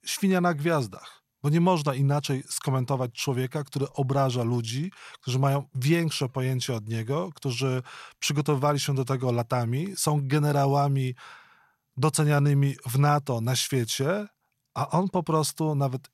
świnia na gwiazdach, bo nie można inaczej skomentować człowieka, który obraża ludzi, którzy mają większe pojęcie od niego, którzy przygotowywali się do tego latami, są generałami docenianymi w NATO, na świecie, a on po prostu nawet